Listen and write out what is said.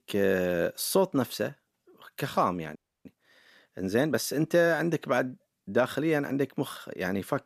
آه الصوت نفسه كخام يعني إنزين بس انت عندك بعد داخليا عندك مخ يعني